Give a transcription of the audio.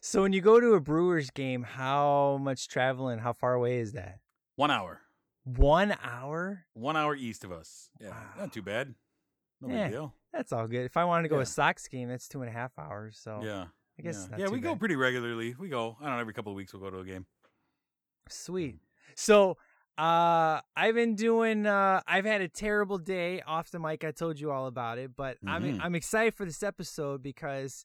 So when you go to a brewer's game, how much traveling? how far away is that? One hour. One hour? One hour east of us. Yeah. Wow. Not too bad. No yeah, big deal. That's all good. If I wanted to go a yeah. socks game, that's two and a half hours. So yeah, I guess that's Yeah, it's not yeah too we bad. go pretty regularly. We go, I don't know, every couple of weeks we'll go to a game. Sweet. So uh, I've been doing uh, I've had a terrible day off the mic. I told you all about it, but mm-hmm. I'm I'm excited for this episode because